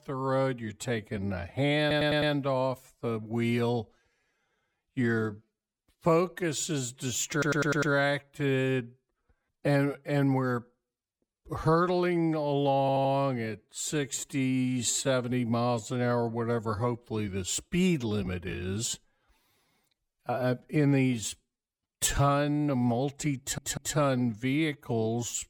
the road. You're taking a hand off the wheel. Your focus is distracted. And, and we're hurtling along at 60, 70 miles an hour, whatever, hopefully, the speed limit is uh, in these ton, multi ton vehicles